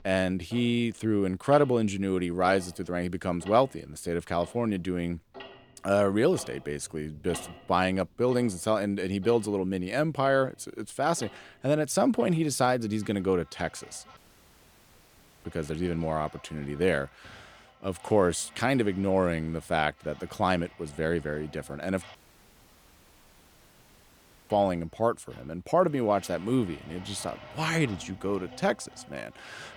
and he, through incredible ingenuity, rises through the rank. He becomes wealthy in the state of California doing uh, real estate, basically just buying up buildings and selling. And, and he builds a little mini empire. It's, it's fascinating. And then at some point, he decides that he's going to go to Texas, because there's even more opportunity there." of course kind of ignoring the fact that the climate was very very different and if falling apart for him and part of me watched that movie and it just thought why did you go to texas man